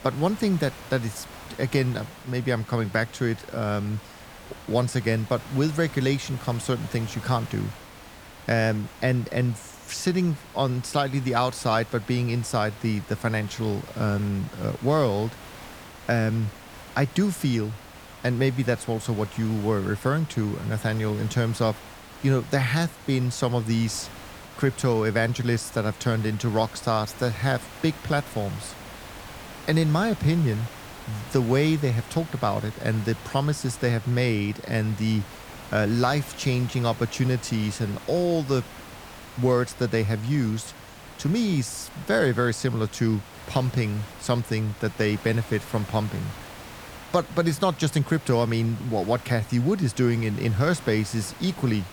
but one thing that, that is, again, maybe I'm coming back to it um, once again, but with regulation come certain things you can't do. Um, and and f- sitting on slightly the outside, but being inside the, the financial um, uh, world, um, I do feel. And maybe that's also what you were referring to, Nathaniel, in terms of, you know, there have been some of these crypto evangelists that have turned into rock stars that have big platforms. And in my opinion, the way they have talked about it and the promises they have made and the uh, life changing opportunities and all the words that they have used, to me, is very, very similar to pumping something that they benefit from pumping. But, but it's not just in crypto. i mean, what, what kathy wood is doing in, in her space is equally